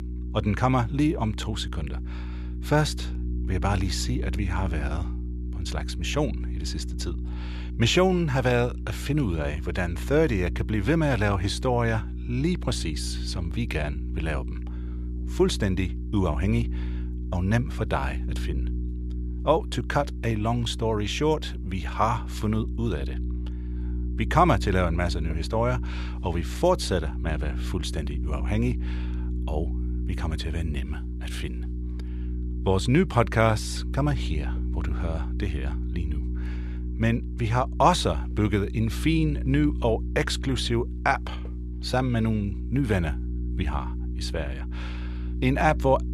Og den kommer lige om to sekunder. Først vil jeg bare lige se, at vi har været på en slags mission i det sidste tid. Missionen har været at finde ud af, hvordan 30'er kan blive ved med at lave historier lige præcis, som vi gerne vil lave dem. Fuldstændig uafhængig og nem for dig at finde. Og oh, to cut a long story short, vi har fundet ud af det. Vi kommer til at lave en masse nye historier, og vi fortsætter med at være fuldstændig uafhængige, og vi kommer til at være nemme at finde. Vores nye podcast kommer her, hvor du hører det her lige nu. Men vi har også bygget en fin, ny og eksklusiv app sammen med nogle nye venner, vi har i Sverige. En app, hvor